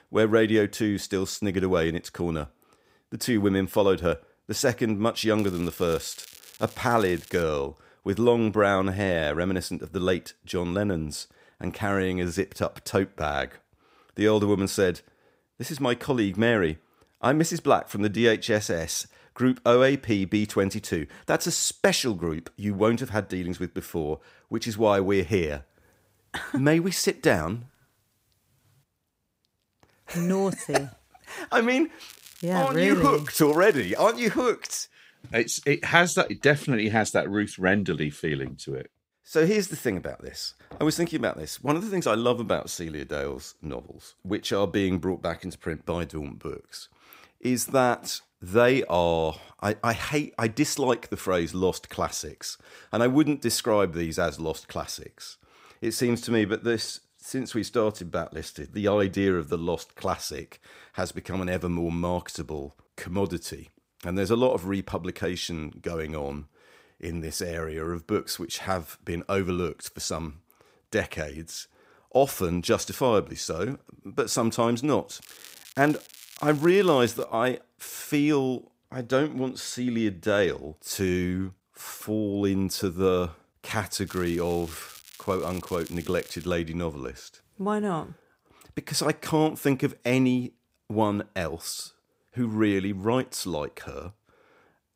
where Radio Two still sniggered away in its corner. The two women followed her. The second, much younger than the first, a pallid girl. With long brown hair reminiscent of the late John Lennon's and carrying a zipped up tote bag. The older woman said, This is my colleague, Mary. I'm Mrs. Black from the DHSS, group OAP B22. That's a special group you won't have had dealings with before, which is why we're here. May we sit down? Naughty. I mean, yeah, aren't really. you hooked already? Aren't you hooked? It's, it has that it definitely has that Ruth Renderley feeling to it. So here's the thing about this. I was thinking about this. One of the things I love about Celia Dale's novels, which are being brought back into print by Daunt Books, is that they are I, I hate I dislike the phrase lost classics. And I wouldn't describe these as lost classics. It seems to me, but this since we started Batlisted, the idea of the lost classic has become an ever more marketable commodity. And there's a lot of republication going on in this area of books which have been overlooked for some decades, often justifiably so, but sometimes not. And I realise that I feel I don't want Celia Dale to fall into the category of quote unquote neglected lady novelist. Why not? Because I can't think of anyone else. Who really writes like her?